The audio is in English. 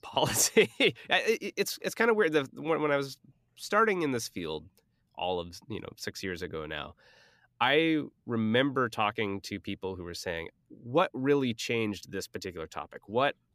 policy. it, it, it's, it's kind of weird. The, when, when I was starting in this field all of, you know, six years ago now, I remember talking to people who were saying, what really changed this particular topic? What